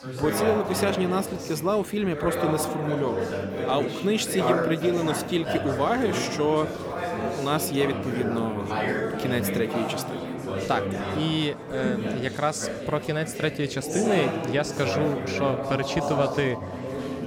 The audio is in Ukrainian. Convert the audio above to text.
бо ці далекосяжні наслідки зла у фільмі просто не сформульовані. А у книжці їм приділено стільки уваги, що у нас є відповідно кінець третьої частини. Так, і е, якраз про кінець третьої частини я скажу, що перечитувати